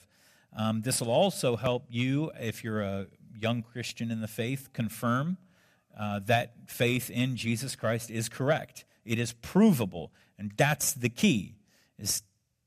Um, this will also help you, if you're a young Christian in the faith, confirm. Uh, that faith in jesus christ is correct it is provable and that's the key is